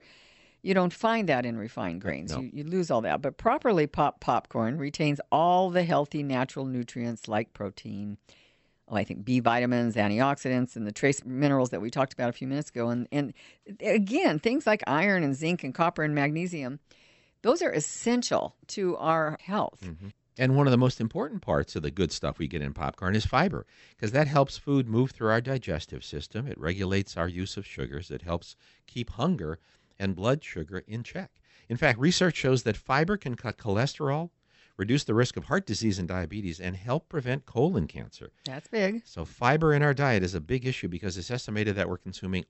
You don't find that in refined grains. No. You, you lose all that. But properly popped popcorn retains all the healthy natural nutrients, like protein. Oh, well, I think B vitamins, antioxidants, and the trace minerals that we talked about a few minutes ago. And and again, things like iron and zinc and copper and magnesium, those are essential to our health. Mm-hmm. And one of the most important parts of the good stuff we get in popcorn is fiber, because that helps food move through our digestive system. It regulates our use of sugars. It helps keep hunger. And blood sugar in check. In fact, research shows that fiber can cut cholesterol, reduce the risk of heart disease and diabetes, and help prevent colon cancer. That's big. So, fiber in our diet is a big issue because it's estimated that we're consuming